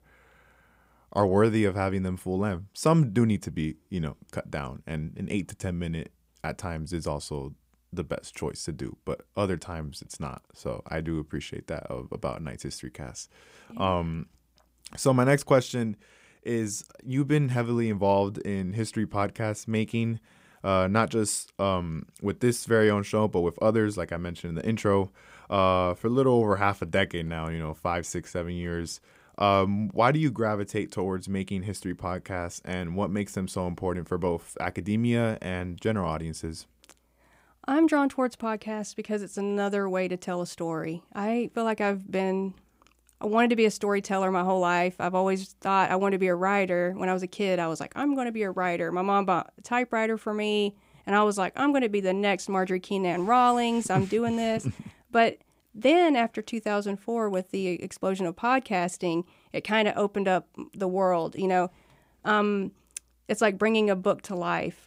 are worthy of having them full length. Some do need to be, you know, cut down. And an eight to ten minute at times is also the best choice to do, but other times it's not. So I do appreciate that of about night's History Cast. Yeah. Um so my next question is you've been heavily involved in history podcast making, uh, not just um, with this very own show, but with others, like I mentioned in the intro, uh, for a little over half a decade now, you know, five, six, seven years. Um, why do you gravitate towards making history podcasts and what makes them so important for both academia and general audiences? I'm drawn towards podcasts because it's another way to tell a story. I feel like I've been. I wanted to be a storyteller my whole life. I've always thought I wanted to be a writer. When I was a kid, I was like, "I'm going to be a writer." My mom bought a typewriter for me, and I was like, "I'm going to be the next Marjorie Keenan Rawlings." I'm doing this, but then after 2004, with the explosion of podcasting, it kind of opened up the world. You know, um, it's like bringing a book to life,